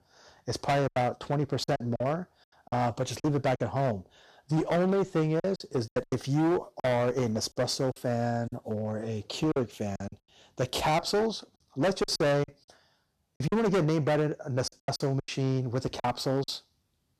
It's probably about twenty percent more, uh, but just leave it back at home. The only thing is, is that if you are a Nespresso fan or a Keurig fan, the capsules. Let's just say, if you want to get name branded Nespresso machine with the capsules,